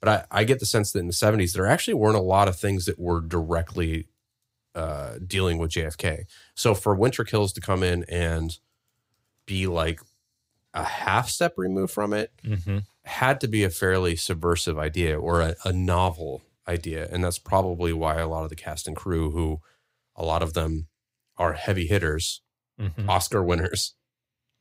I I get the sense that in the 70s, there actually weren't a lot of things that were directly uh, dealing with JFK. So for Winter Kills to come in and be like a half step removed from it Mm -hmm. had to be a fairly subversive idea or a, a novel. Idea. And that's probably why a lot of the cast and crew, who a lot of them are heavy hitters, mm-hmm. Oscar winners,